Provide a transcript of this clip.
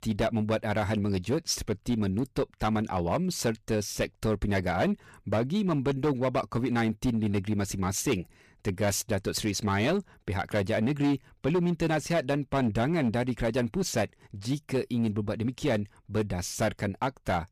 tidak membuat arahan mengejut seperti menutup taman awam serta sektor perniagaan bagi membendung wabak COVID-19 di negeri masing-masing. Tegas Datuk Seri Ismail, pihak kerajaan negeri perlu minta nasihat dan pandangan dari kerajaan pusat jika ingin berbuat demikian berdasarkan Akta 342.